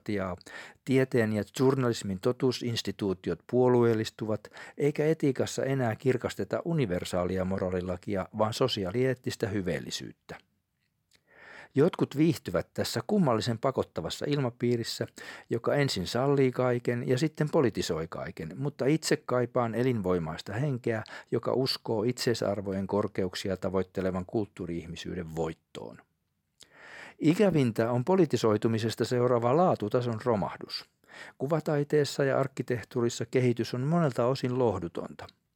tieteen ja journalismin totuusinstituutiot puolueellistuvat, eikä etiikassa enää kirkasteta universaalia moraalilakia, vaan sosiaalieettistä hyveellisyyttä. Jotkut viihtyvät tässä kummallisen pakottavassa ilmapiirissä, joka ensin sallii kaiken ja sitten politisoi kaiken, mutta itse kaipaan elinvoimaista henkeä, joka uskoo itsesarvojen korkeuksia tavoittelevan kulttuuriihmisyyden voittoon. Ikävintä on politisoitumisesta seuraava laatutason romahdus. Kuvataiteessa ja arkkitehtuurissa kehitys on monelta osin lohdutonta.